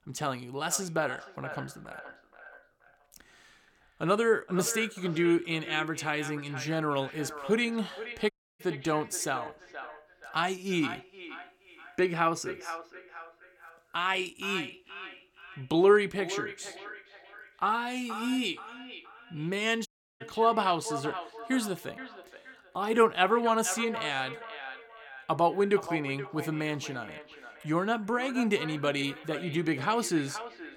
i'm telling you less is better when it comes to that another mistake you can do in advertising in general is putting pictures that don't sell i.e Big houses, i.e., blurry pictures, i.e., mansions or clubhouses. Or here's the thing: I don't ever want to see an ad about window cleaning with a mansion on it. You're not bragging to anybody that you do big houses.